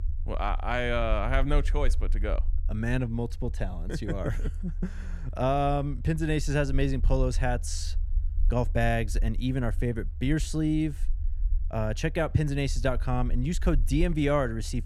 well, I, I, uh, I have no choice but to go. A man of multiple talents, you are. um, pins and aces has amazing polos, hats, golf bags, and even our favorite beer sleeve. Uh, check out pinsandaces.com and use code DMVR to receive